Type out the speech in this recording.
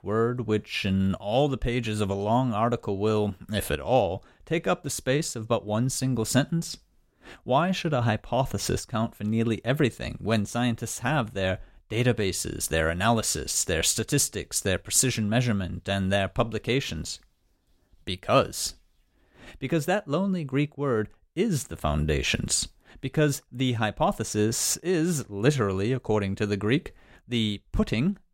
word which in all the pages of a long article will if at all. Take up the space of but one single sentence? Why should a hypothesis count for nearly everything when scientists have their databases, their analysis, their statistics, their precision measurement, and their publications? Because. Because that lonely Greek word is the foundations. Because the hypothesis is, literally, according to the Greek, the putting,